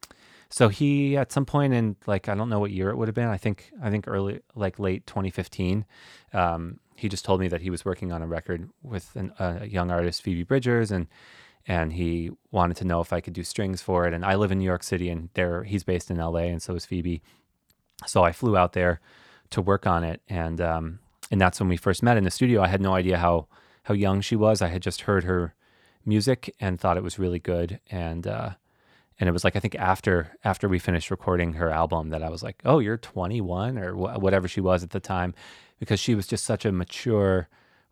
so he at some point in like I don't know what year it would have been I think I think early like late 2015 um, he just told me that he was working on a record with an, a young artist Phoebe Bridgers and and he wanted to know if I could do strings for it and I live in New York City and there he's based in L.A. and so is Phoebe so I flew out there to work on it and um, and that's when we first met in the studio I had no idea how how young she was I had just heard her music and thought it was really good and. uh, and it was like I think after after we finished recording her album that I was like, oh, you're 21 or wh- whatever she was at the time, because she was just such a mature